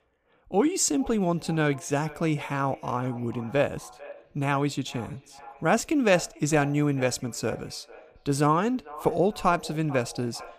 or you simply want to know exactly how I would invest, now is your chance rask invest is our new investment service designed for all types of investors